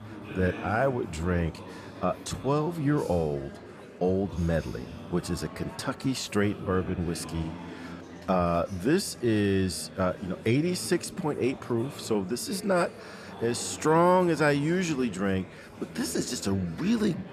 that i would drink a 12 year old old medley which is a kentucky straight bourbon whiskey uh, this is uh you know 86.8 proof so this is not as strong as I usually drink but this is just a really